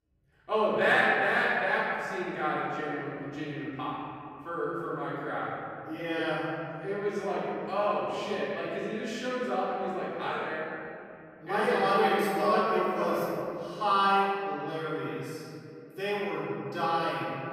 oh that that that scene got a genuine genuine pop for for my crowd yeah like, it was like oh shit like because he just shows up and he's like hi there and my audience thought it was, like, the was hilarious they were dying